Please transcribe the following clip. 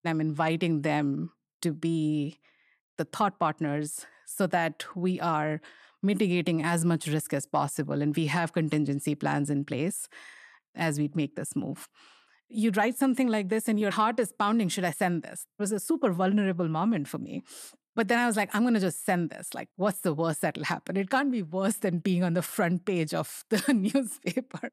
i'm inviting them to be the thought partners so that we are mitigating as much risk as possible and we have contingency plans in place as we make this move. You'd write something like this and your heart is pounding. Should I send this? It was a super vulnerable moment for me. But then I was like, I'm going to just send this. Like, what's the worst that'll happen? It can't be worse than being on the front page of the newspaper.